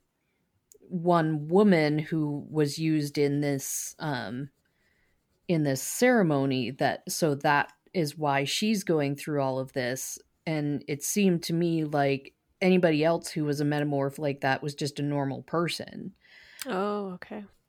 one woman who was used in this um in this ceremony that so that is why she's going through all of this and it seemed to me like anybody else who was a metamorph like that was just a normal person oh okay